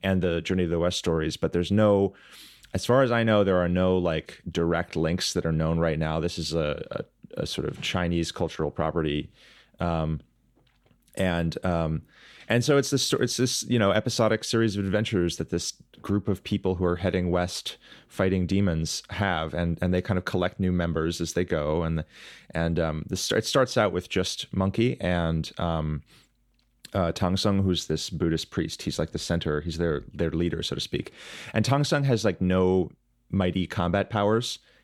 and the journey of the west stories but there's no as far as i know there are no like direct links that are known right now this is a a, a sort of chinese cultural property um and um and so it's the this, it's this you know episodic series of adventures that this Group of people who are heading west, fighting demons, have and and they kind of collect new members as they go, and and um, this it starts out with just Monkey and um, uh, Tang Sung, who's this Buddhist priest. He's like the center; he's their their leader, so to speak. And Tang Sung has like no mighty combat powers.